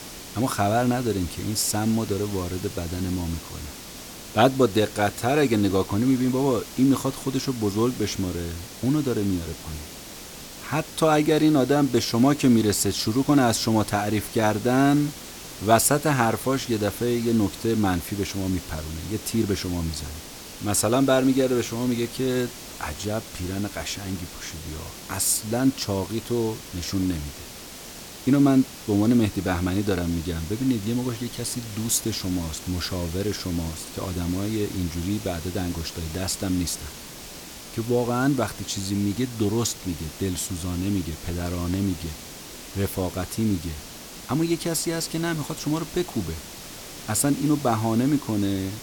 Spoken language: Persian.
اما خبر نداریم که این سم ما داره وارد بدن ما میکنه بعد با دقتتر اگه نگاه کنی میبینی بابا این میخواد خودشو بزرگ بشماره اونو داره میاره پایین حتی اگر این آدم به شما که میرسه شروع کنه از شما تعریف کردن وسط حرفاش یه دفعه یه نکته منفی به شما میپرونه یه تیر به شما میزنه مثلا برمیگرده به شما میگه که عجب پیرن قشنگی پوشیدی یا اصلا چاقیتو نشون نمیده اینو من به عنوان مهدی بهمنی دارم میگم ببینید یه موقعش یه کسی دوست شماست مشاور شماست که آدمای اینجوری بعد انگشتای دستم نیستن که واقعا وقتی چیزی میگه درست میگه دلسوزانه میگه پدرانه میگه رفاقتی میگه اما یه کسی هست که نه میخواد شما رو بکوبه اصلا اینو بهانه میکنه